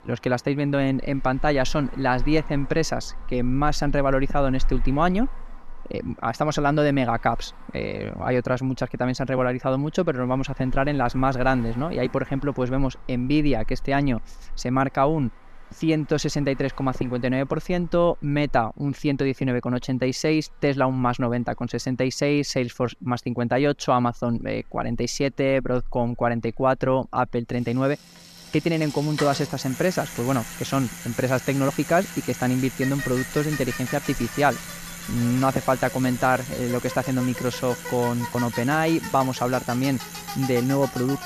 los que la estáis viendo en, en pantalla son las 10 empresas que más se han revalorizado en este último año. Eh, estamos hablando de megacaps. Eh, hay otras muchas que también se han revalorizado mucho, pero nos vamos a centrar en las más grandes, ¿no? Y ahí, por ejemplo, pues vemos Nvidia, que este año se marca un... 163,59%, Meta un 119,86%, Tesla un más 90,66%, Salesforce más 58%, Amazon 47%, Broadcom 44%, Apple 39%. ¿Qué tienen en común todas estas empresas? Pues bueno, que son empresas tecnológicas y que están invirtiendo en productos de inteligencia artificial. No hace falta comentar lo que está haciendo Microsoft con, con OpenAI. Vamos a hablar también del nuevo